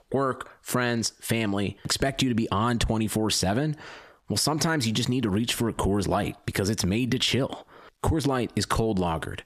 Work, friends, family, expect you to be on 24 7. Well, sometimes you just need to reach for a Coors Light because it's made to chill. Coors Light is cold lagered,